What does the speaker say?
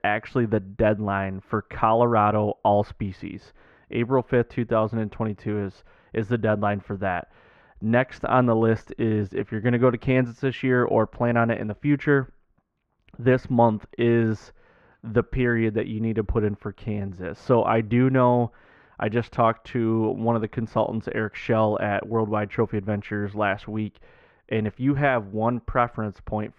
actually the deadline for colorado all species April 5th 2022 is is the deadline for that. Next on the list is if you're going to go to Kansas this year or plan on it in the future. This month is the period that you need to put in for Kansas. So I do know I just talked to one of the consultants Eric Shell at Worldwide Trophy Adventures last week. And if you have one preference point